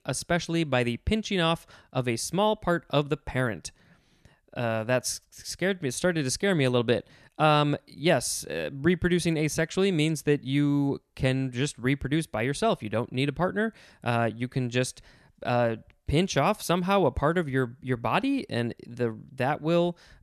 especially by the pinching off of a small part of the parent. Uh, that scared me, it started to scare me a little bit. Um, yes, uh, reproducing asexually means that you can just reproduce by yourself. You don't need a partner. Uh, you can just. Uh, Pinch off somehow a part of your your body, and the that will